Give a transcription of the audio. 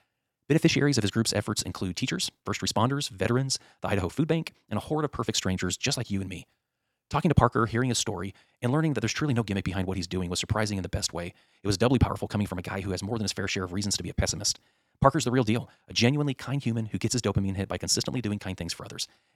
Beneficiaries of his group's efforts include teachers, first responders, veterans, the Idaho Food Bank, and a horde of perfect strangers just like you and me. Talking to Parker, hearing his story, and learning that there's truly no gimmick behind what he's doing was surprising in the best way. It was doubly powerful coming from a guy who has more than his fair share of reasons to be a pessimist. Parker's the real deal a genuinely kind human who gets his dopamine hit by consistently doing kind things for others.